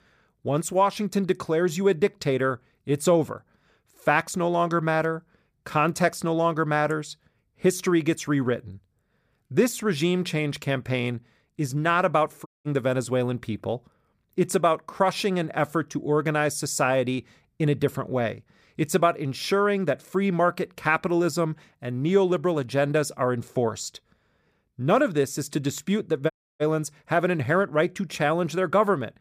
Once Washington declares you a dictator, it's over. Facts no longer matter, context no longer matters. History gets rewritten. This regime change campaign is not about freeing the Venezuelan people. It's about crushing an effort to organize society in a different way. It's about ensuring that free market capitalism and neoliberal agendas are enforced. None of this is to dispute that Venezuelans have an inherent right to challenge their government